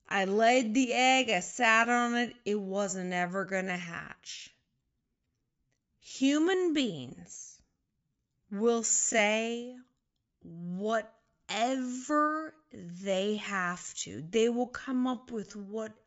I laid the egg, I sat on it, it wasn't ever going to hatch. Human beings will say, Whatever they have to, they will come up with